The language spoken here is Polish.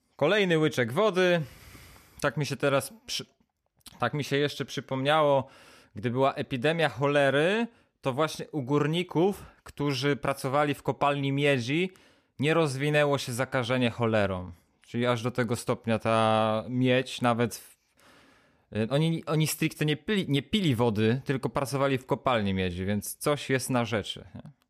Kolejny łyczek wody. Tak mi się teraz. Przy- tak mi się jeszcze przypomniało, gdy była epidemia cholery to właśnie u górników, którzy pracowali w kopalni miedzi, nie rozwinęło się zakażenie cholerą. Czyli aż do tego stopnia ta miedź nawet w... oni, oni stricte nie pili, nie pili wody, tylko pracowali w kopalni miedzi, więc coś jest na rzeczy.